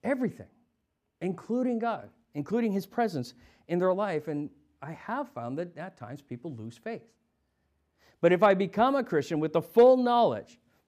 everything, including God, including His presence in their life. And I have found that at times people lose faith. But if I become a Christian with the full knowledge